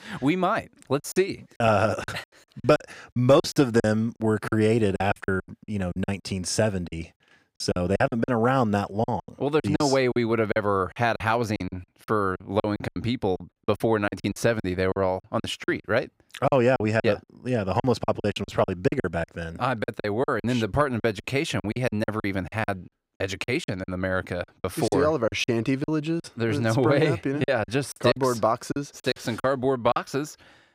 we might let's see uh, but most of them were created after you know 1970 so they haven't been around that long well there's these. no way we would have ever had housing for low income people before 1970 they were all on the street right oh yeah we had yeah, a, yeah the homeless population was probably bigger back then i bet they were and then the department of education we had never even had education in america before you see all of our shanty villages there's no way up, you know? yeah just sticks, cardboard boxes sticks and cardboard boxes